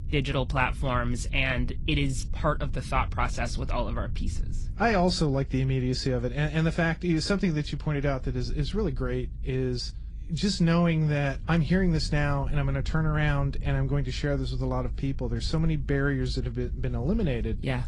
digital platforms. And it is part of the thought process with all of our pieces. I also like the immediacy of it. And, and the fact is, you know, something that you pointed out that is, is really great is just knowing that I'm hearing this now and I'm going to turn around and I'm going to share this with a lot of people. There's so many barriers that have been eliminated. Yeah.